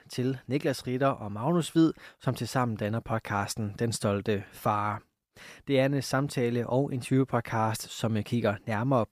til Niklas Ritter og Magnus Hvid, som tilsammen danner podcasten Den Stolte Far. Det er en samtale og en podcast, som jeg kigger nærmere